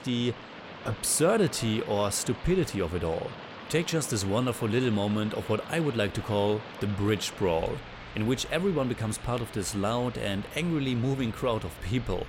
the Absurdity or stupidity of it all. Take just this wonderful little moment of what I would like to call the bridge brawl, in which everyone becomes part of this loud and angrily moving crowd of people.